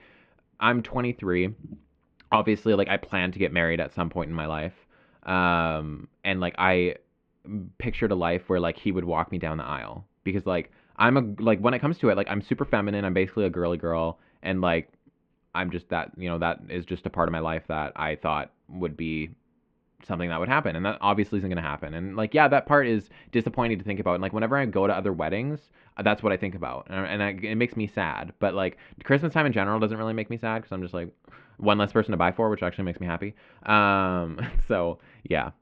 i'm 23 obviously like i plan to get married at some point in my life um and like i pictured a life where like he would walk me down the aisle because like i'm a like when it comes to it like i'm super feminine i'm basically a girly girl and like i'm just that you know that is just a part of my life that i thought would be something that would happen and that obviously isn't going to happen and like yeah that part is disappointing to think about and like whenever i go to other weddings that's what i think about and, I, and I, it makes me sad but like christmas time in general doesn't really make me sad because i'm just like one less person to buy for which actually makes me happy um so yeah